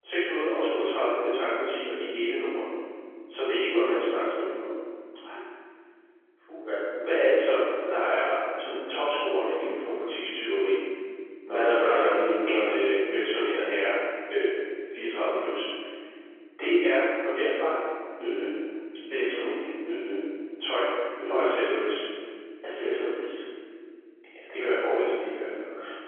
632 detaljbutikker i hele Norden. Så det er ikke noget, man kan snakke sig udenom. Nej. Puh, ja. Hvad er det så, der er sådan topscorene inden for butikstyveri? Når hvad er der mest? Når en øh, velsoneret herre, øh, 34 plus. Det er barbergrej, mm-hmm. elektronik, mm-hmm. tøj mm-hmm. og accessories. Accessories? Øh, ja, det kan være hårde stikker eller